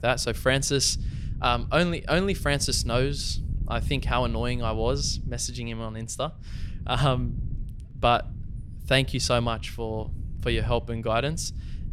that. So Francis, um, only only Francis knows, I think, how annoying I was messaging him on Insta. Um, but thank you so much for for your help and guidance.